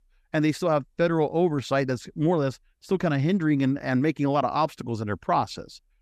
and they still have federal oversight that's more or less still kind of hindering and, and making a lot of obstacles in their process.